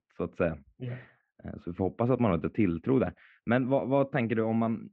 så att säga. Yeah. Så vi får hoppas att man har lite tilltro där. Men vad, vad tänker du om man,